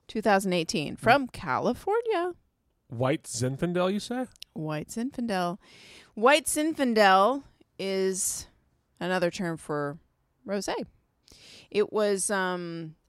two thousand eighteen, from mm. California. White Zinfandel, you say? White Zinfandel. White Zinfandel is another term for rose. It was um,